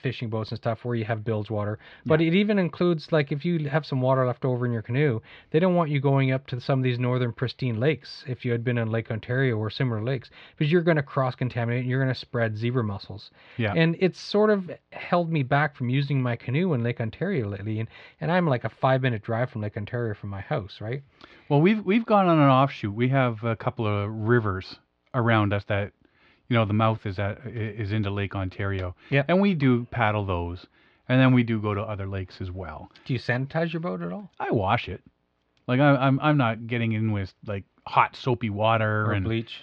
fishing boats and stuff where you have bilge water. But yeah. it even includes like if you have some water left over in your canoe, they don't want you going up to some of these northern pristine lakes if you had been in Lake Ontario or similar lakes because you're going to cross-contaminate and you're going to spread zebra mussels. Yeah, and it's sort of held me back from using my canoe in Lake Ontario lately, and and I'm like a five minute drive from Lake Ontario from my house, right? Well, we've we've gone on an offshoot. We have a couple of rivers around us that. You know the mouth is at, is into Lake Ontario, yeah. And we do paddle those, and then we do go to other lakes as well. Do you sanitize your boat at all? I wash it, like I, I'm I'm not getting in with like hot soapy water or and bleach